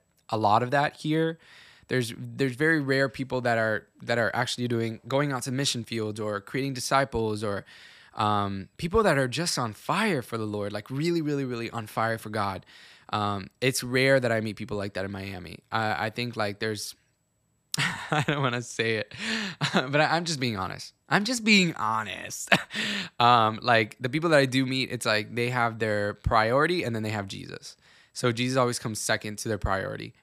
a lot of that here. There's there's very rare people that are that are actually doing going out to mission fields or creating disciples or um, people that are just on fire for the Lord, like really, really, really on fire for God. Um, it's rare that I meet people like that in Miami. I, I think like there's I don't want to say it, but I, I'm just being honest. I'm just being honest. um, like the people that I do meet, it's like they have their priority and then they have Jesus. So Jesus always comes second to their priority.